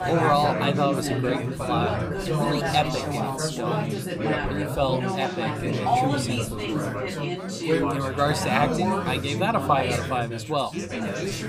overall, I thought it was a great plot and really epic in its scope. Really felt epic in the true sense of the word. In regards to acting, I gave that a 5 out of 5 as well.